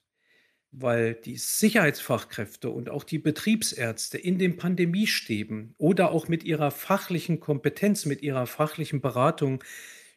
weil die Sicherheitsfachkräfte und auch die Betriebsärzte in den Pandemiestäben oder auch mit ihrer fachlichen Kompetenz, mit ihrer fachlichen Beratung